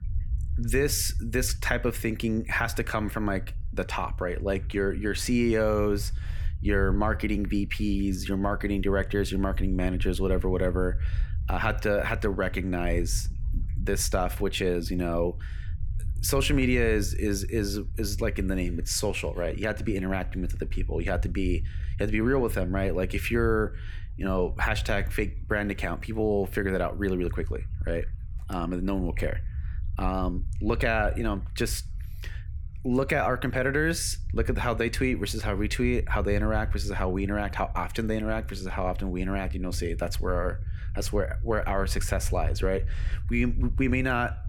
this this type of thinking has to come from like the top right like your your ceos your marketing vps your marketing directors your marketing managers whatever whatever uh, had to, had to recognize this stuff, which is, you know, social media is, is, is, is like in the name, it's social, right? You have to be interacting with other people. You have to be, you have to be real with them, right? Like if you're, you know, hashtag fake brand account, people will figure that out really, really quickly, right? Um, and no one will care. Um, look at, you know, just look at our competitors, look at how they tweet versus how we tweet, how they interact versus how we interact, how often they interact versus how often we interact, you know, see that's where our. That's where where our success lies, right? We we may not